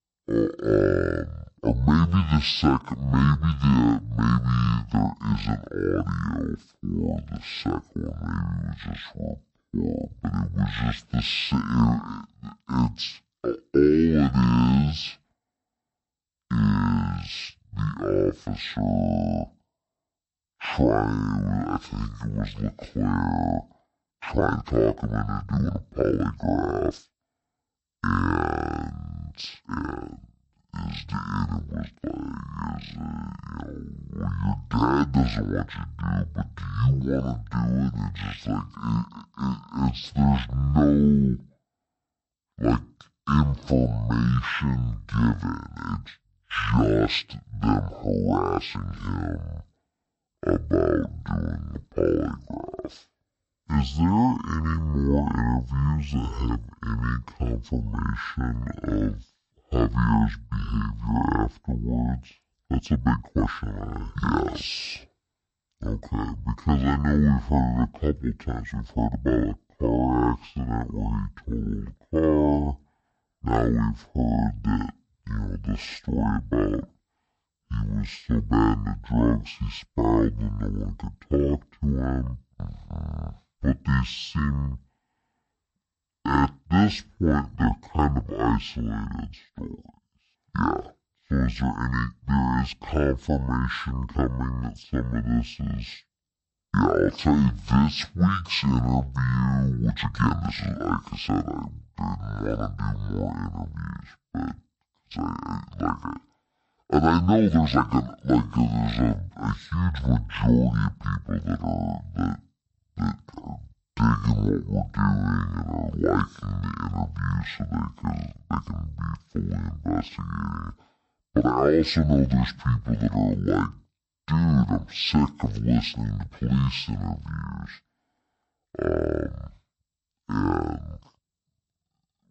Uh, um, or maybe the second maybe the maybe there is an audio for the second one maybe it was just a report but it was just the same it, it, it's all it is is the officer trying it was, i think it was leclaire trying to talk him into doing a polygraph and and is it and it was like is it you know well your dad doesn't want you to do it but do you want to do it and it's just like it, it, it's there's no like information given it's just them harassing him about doing a polygraph is there any more interviews that have any confirmation of Javier's behavior afterwards? That's a big question. I have. yes, okay, because I know we've heard it a couple times. We've heard about a car accident where he totaled a car. Now we've heard that you know the story about he was so bad into drugs he spiraled and no one could talk to him. Mm-hmm. But these seem at this point they're kind of isolated stories. Yeah. So is there any? There is confirmation coming that some of this is. Yeah, I'll tell you this week's interview. Which again, this is like I said, I didn't want to do more interviews, but because I, I like I. And I know there's like a like there's a, a huge majority of people that are that that are digging what we're doing and are liking the interview, so they can they can be fully investigating. But I also know there's people that are like, dude, I'm sick of listening to police interviews. Um, and